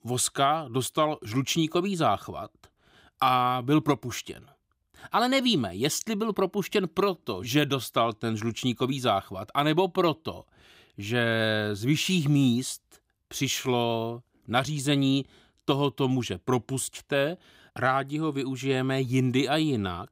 Voska dostal žlučníkový záchvat, a byl propuštěn. Ale nevíme, jestli byl propuštěn proto, že dostal ten žlučníkový záchvat, anebo proto, že z vyšších míst přišlo nařízení tohoto muže: Propustte, rádi ho využijeme jindy a jinak.